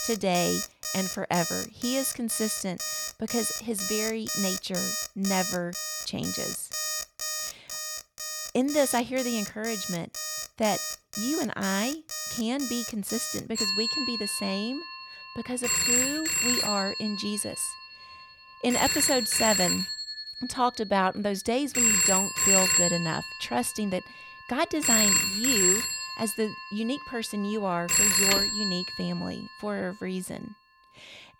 today, and forever, he is consistent because his very nature never changes. In this, I hear the encouragement that you and I can be consistent because we can be the same because of who we are in Jesus. In episode seven, I talked about in those days when you don't feel good enough, trusting that. God designed you as the unique person you are for your unique family for a reason.